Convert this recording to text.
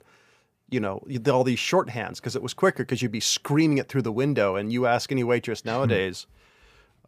you know you all these shorthands because it was quicker because you'd be screaming it through the window and you ask any waitress nowadays